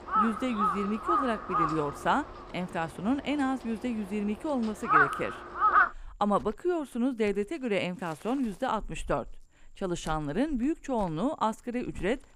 %122 olarak belirliyorsa enflasyonun en az %122 olması gerekir. Ama bakıyorsunuz devlete göre enflasyon %64. Çalışanların büyük çoğunluğu asgari ücret